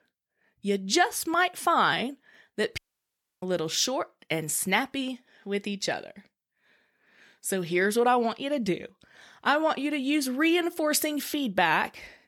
You just might find that people a little short and snappy with each other. So here's what I want you to do. I want you to use reinforcing feedback